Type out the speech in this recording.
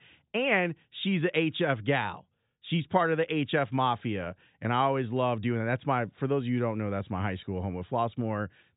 And she's an HF gal. She's part of the HF mafia. And I always love doing that. That's my, for those of you who don't know, that's my high school home with Flossmore.